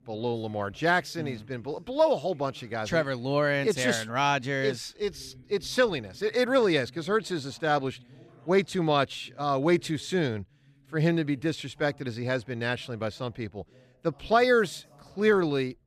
below Lamar Jackson. Mm. He's been below, below a whole bunch of guys: Trevor like, Lawrence, it's Aaron Rodgers. It's, it's it's silliness. It, it really is because Hertz is established way too much, uh, way too soon for him to be disrespected as he has been nationally by some people. The players clearly